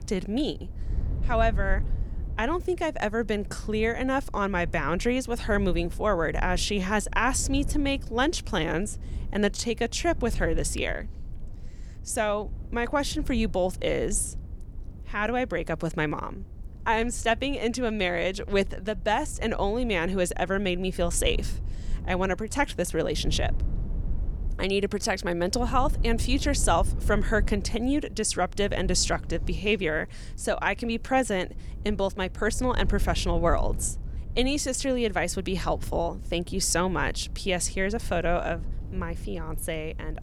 me. However, I don't think I've ever been clear enough on my boundaries with her moving forward, as she has asked me to make lunch plans and to take a trip with her this year. So, my question for you both is How do I break up with my mom? I'm stepping into a marriage with the best and only man who has ever made me feel safe. I want to protect this relationship. I need to protect my mental health and future self from her continued disruptive and destructive behavior so I can be present in both my personal and professional worlds. Any sisterly advice would be helpful. Thank you so much. P.S. Here's a photo of my fiance and